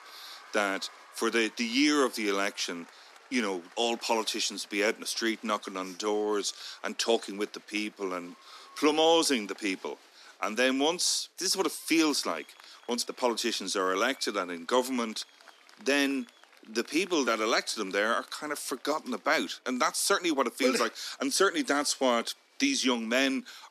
that for the, the year of the election, you know, all politicians would be out in the street knocking on doors and talking with the people and plumosing the people. And then once this is what it feels like. Once the politicians are elected and in government, then the people that elected them there are kind of forgotten about. And that's certainly what it feels like. And certainly that's what these young men